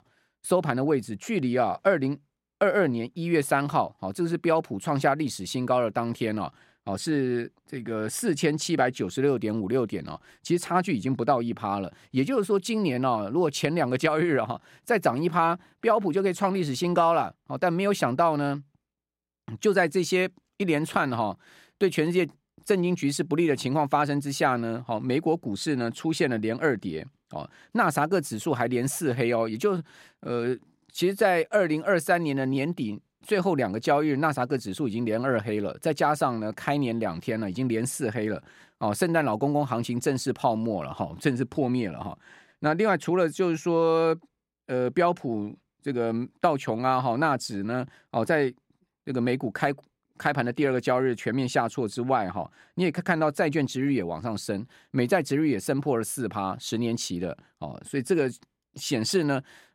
收盘的位置，距离啊二零二二年一月三号好，这是标普创下历史新高的当天哦。哦，是这个四千七百九十六点五六点哦，其实差距已经不到一趴了。也就是说，今年哦，如果前两个交易日、哦、哈再涨一趴，标普就可以创历史新高了。哦，但没有想到呢，就在这些一连串哈、哦、对全世界政经局势不利的情况发生之下呢，好、哦，美国股市呢出现了连二跌哦，纳啥个指数还连四黑哦，也就呃，其实，在二零二三年的年底。最后两个交易，纳啥克指数已经连二黑了，再加上呢，开年两天了，已经连四黑了。哦，圣诞老公公行情正式泡沫了哈、哦，正式破灭了哈、哦。那另外除了就是说，呃，标普这个道琼啊哈，纳、哦、指呢哦，在这个美股开开盘的第二个交易日全面下挫之外哈、哦，你也可以看到债券值日也往上升，美债值日也升破了四趴，十年期的哦，所以这个。显示呢